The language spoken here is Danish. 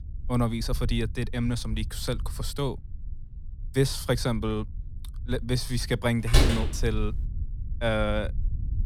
undervisere, fordi at det er et emne, som de selv kunne forstå. Hvis for eksempel, hvis vi skal bringe det helt ned til